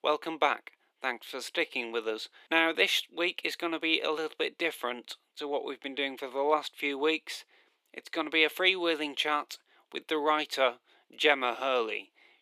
welcome back. Thanks for sticking with us. Now this week is gonna be a little bit different to what we've been doing for the last few weeks. It's gonna be a freewheeling chat with the writer, Gemma Hurley.